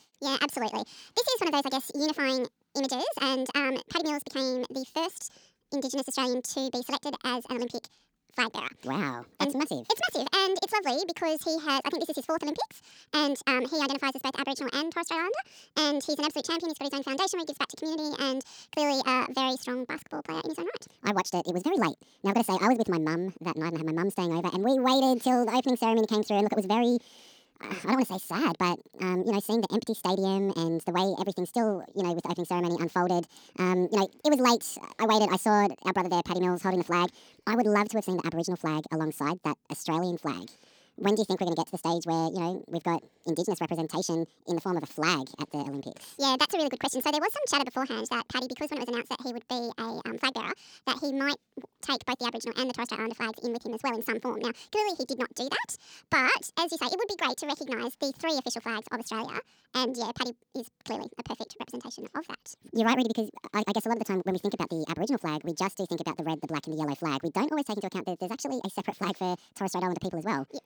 Yeah, absolutely. This is one of those, I guess, unifying images. And um, Paddy Mills became the first Indigenous Australian to be selected as an Olympic flag bearer. Wow, that's and massive. It's massive. And it's lovely because he has, I think this is his fourth Olympics. And um, he identifies as both Aboriginal and Torres Strait Islander. And he's an absolute champion. He's got his own foundation where he gives back to community and clearly a very strong basketball player in his own right. I watched it. It was very late. Now, I've got to say, I was with my mum that night and I had my mum staying over. And we waited till the opening ceremony came through. And look, it was very. I don't want to say sad, but, um, you know, seeing the empty stadium and the way everything still, you know, with the opening ceremony unfolded. Um, you know, it was late. I waited. I saw our brother there, Paddy Mills, holding the flag. I would love to have seen the Aboriginal flag alongside that Australian flag. When do you think we're going to get to the stage where, you know, we've got Indigenous representation? In the form of a flag at the Olympics? Yeah, that's a really good question. So, there was some chatter beforehand that Paddy, because when it was announced that he would be a um, flag bearer, that he might take both the Aboriginal and the Torres Strait Islander flags in with him as well in some form. Now, clearly he did not do that, but as you say, it would be great to recognise the three official flags of Australia. And yeah, Paddy is. Clearly, a perfect representation of that. You're right, Rudy, because I, I guess a lot of the time when we think about the Aboriginal flag, we just do think about the red, the black, and the yellow flag. We don't always take into account that there's actually a separate flag for Torres Strait Islander people as well.